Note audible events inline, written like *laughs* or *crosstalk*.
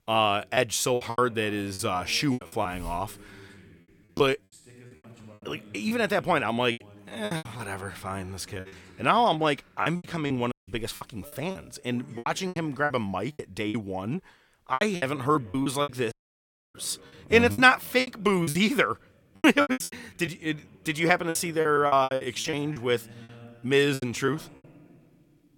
uh edge so hard that his uh shoe went flying off but like even at that point i'm like eh, whatever fine this kid and now i'm like i'm becoming one his biggest fucking fans and watching him grab a mic at day one i haven't heard booze like this years and mm-hmm. it's not fake booze either *laughs* it was did you did you happen to see their uh exchange with ms and truth